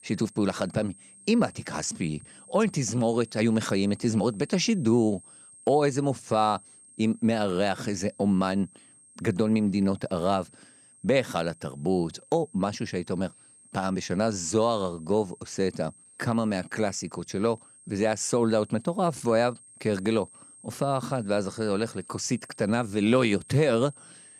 שיתוף פעולה חד פעמי, אם היה תיכנס או אם תזמורת היו מחיים את תזמורת בית השידור, או איזה מופע, אם מארח איזה אומן. גדול ממדינות ערב, בהיכל התרבות, או משהו שהיית אומר, פעם בשנה זוהר ארגוב עושה את כמה מהקלאסיקות שלו, וזה היה סולד אאוט מטורף, והוא היה, כהרגלו, הופעה אחת, ואז אחרי זה הולך לכוסית קטנה ולא יותר,